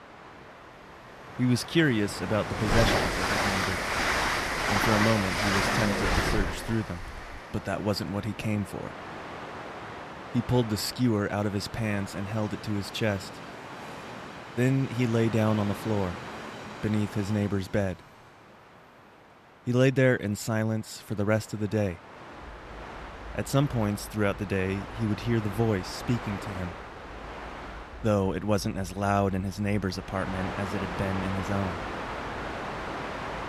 he was curious about the possessions of his neighbor, and for a moment he was tempted to search through them, but that wasn't what he came for. He pulled the skewer out of his pants and held it to his chest. Then he lay down on the floor beneath his neighbor's bed. He lay there in silence for the rest of the day. At some points throughout the day he would hear the voice speaking to him. Though it wasn't as loud in his neighbor's apartment as it had been in his own.